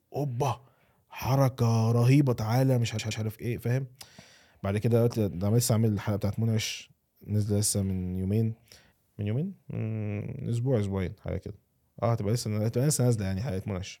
اوبا! حركه رهيبه تعالى، مش عارف ايه فاهم؟ بعد كده قلت... دلوقتي انا لسه عامل الحلقه بتاعت منعش نزل لسه من يومين من يومين امم اسبوع اسبوعين حاجه كده اه هتبقى لسه انا هتبقى لسه نزل يعني حلقه مناش